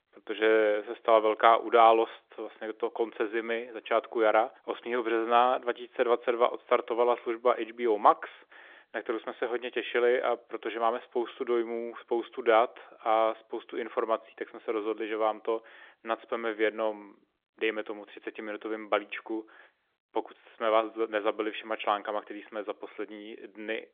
protože se stala velká událost vlastně to konce zimy, začátku jara. 8. března 2022 odstartovala služba HBO Max, na kterou jsme se hodně těšili a protože máme spoustu dojmů, spoustu dat a spoustu informací, tak jsme se rozhodli, že vám to nadspeme v jednom dejme tomu 30 minutovém balíčku, pokud jsme vás nezabili všema článkama, který jsme za poslední dny